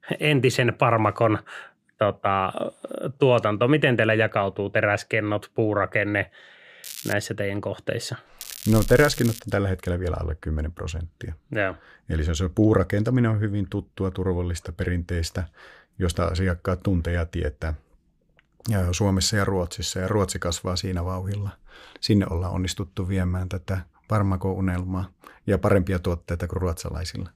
entisen Parmakon tota, tuotanto, miten teillä jakautuu teräskennot, puurakenne näissä teidän kohteissa? No teräskennot tällä hetkellä vielä alle 10 prosenttia. Eli se, on se puurakentaminen on hyvin tuttua, turvallista, perinteistä, josta asiakkaat tuntevat ja tietävät. Ja Suomessa ja Ruotsissa ja Ruotsi kasvaa siinä vauhilla. Sinne ollaan onnistuttu viemään tätä parmakounelmaa ja parempia tuotteita kuin ruotsalaisilla.